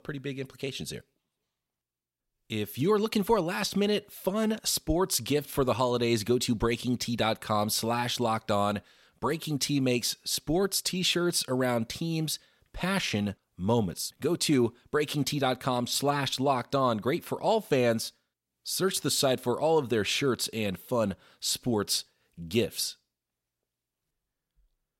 pretty big implications here. If you're looking for a last minute, fun sports gift for the holidays, go to slash locked on. Breaking Tea makes sports t shirts around teams' passion. Moments. Go to breakingt.com/slash locked on. Great for all fans. Search the site for all of their shirts and fun sports gifts.